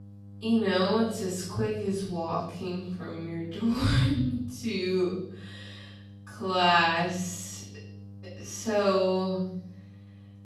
you know, it's as quick as walking from your dorm to class. So